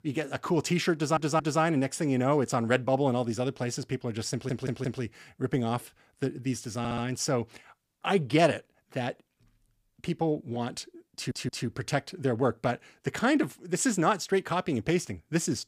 you get a cool t-shirt design and next thing you know it's on redbubble and all these other places people are just simply ripping off the, these designs so i get it that people want to protect their work but the kind of this is not straight copying and pasting this is